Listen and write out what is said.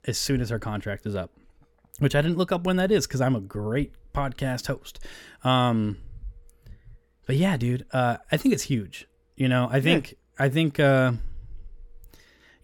as soon as her contract is up. Which I didn't look up when that is, because I'm a great podcast host. Um, but yeah, dude, uh, I think it's huge. You know, I think yeah. I think uh,